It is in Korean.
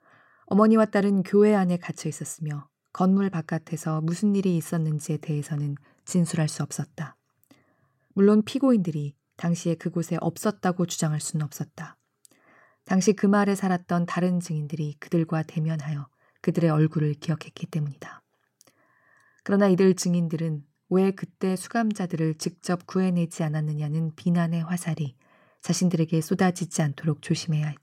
어머니와 딸은 교회 안에 갇혀 있었으며 건물 바깥에서 무슨 일이 있었는지에 대해서는 진술할 수 없었다. 물론 피고인들이 당시에 그곳에 없었다고 주장할 수는 없었다. 당시 그 말에 살았던 다른 증인들이 그들과 대면하여 그들의 얼굴을 기억했기 때문이다. 그러나 이들 증인들은 왜 그때 수감자들을 직접 구해내지 않았느냐는 비난의 화살이 자신들에게 쏟아지지 않도록 조심해야